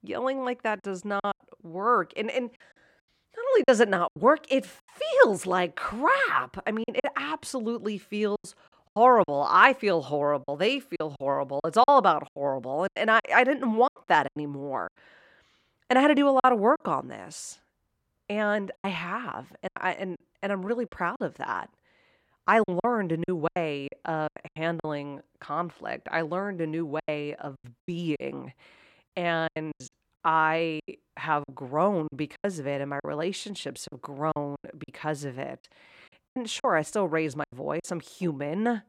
Yelling like that does not work. And, and, not only does it not work, it feels like crap. I mean, it absolutely feels horrible. I feel horrible. They feel horrible. It's all about horrible. And and I I didn't want that anymore. And I had to do a lot of work on this. And I have. And I and, and I'm really proud of that. I learned a new way of handling conflict. I learned a new way of being. And I have grown because of it, and my relationships have grown because of it. And sure, I still raise my voice. I'm human,